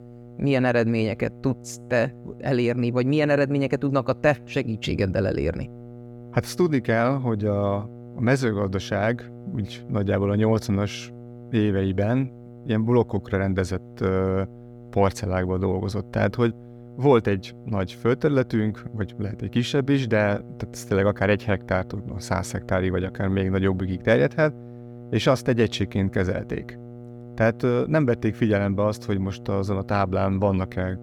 milyen eredményeket tudsz te elérni, vagy milyen eredményeket tudnak a te segítségeddel elérni? Hát ezt tudni kell, hogy a a mezőgazdaság úgy nagyjából a 80-as éveiben ilyen blokkokra rendezett uh, porcelákból dolgozott. Tehát, hogy volt egy nagy földterületünk, vagy lehet egy kisebb is, de tehát tényleg akár egy hektár, tudom, száz hektári, vagy akár még nagyobbikig terjedhet, és azt egy egységként kezelték. Tehát uh, nem vették figyelembe azt, hogy most azon a táblán vannak-e